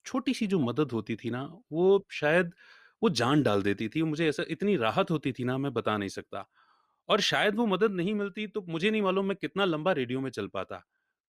छोटी सी जो मदद होती थी ना वो शायद वो जान डाल देती थी मुझे ऐसा इतनी राहत होती थी ना मैं बता नहीं सकता और शायद वो मदद नहीं मिलती तो मुझे नहीं मालूम मैं कितना लंबा रेडियो में चल पाता